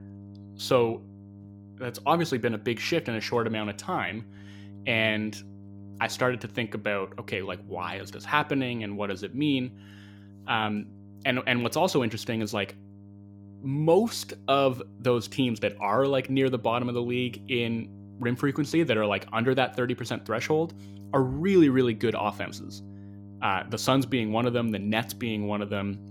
so that's obviously been a big shift in a short amount of time and I started to think about, okay, like, why is this happening and what does it mean? Um, and and what's also interesting is like, most of those teams that are like near the bottom of the league in rim frequency that are like under that 30% threshold are really, really good offenses. Uh, the Suns being one of them, the Nets being one of them,